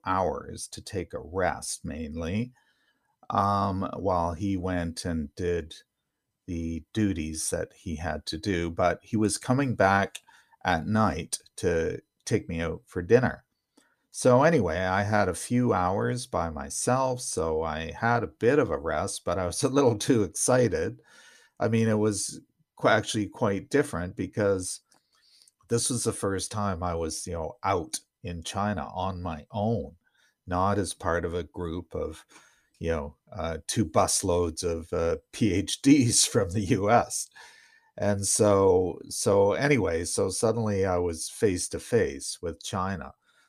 hours to take a rest mainly um while well, he went and did the duties that he had to do but he was coming back at night to take me out for dinner so anyway i had a few hours by myself so i had a bit of a rest but i was a little too excited i mean it was actually quite different because this was the first time i was you know out in china on my own not as part of a group of you know, uh, two busloads of uh, PhDs from the U.S. And so, so anyway, so suddenly I was face to face with China.